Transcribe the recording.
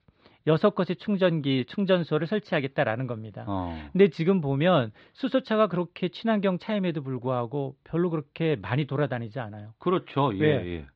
여섯 곳의 충전기 충전소를 설치하겠다라는 겁니다. 어. 근데 지금 보면 수소차가 그렇게 친환경 차임에도 불구하고 별로 그렇게 많이 돌아다니지 않아요. 그렇죠. 예. 왜? 예.